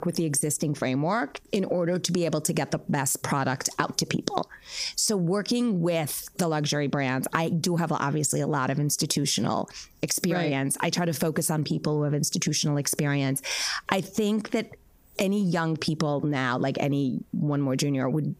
with the existing framework in order to be able to get the best product out to people. So, working with the luxury brands, I do have obviously a lot of institutional experience. Right. I try to focus on people who have institutional experience. I think that. Any young people now, like any one more junior, would,